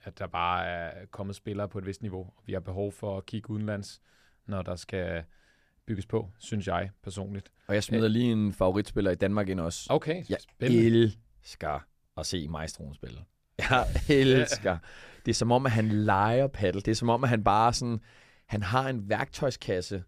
at der bare er kommet spillere på et vist niveau. Og vi har behov for at kigge udenlands, når der skal bygges på, synes jeg personligt. Og jeg smider lige en favoritspiller i Danmark ind også. Okay, spændende. jeg elsker at se Majstron spille. Jeg elsker. Det er som om, at han leger paddle. Det er som om, at han bare sådan, han har en værktøjskasse,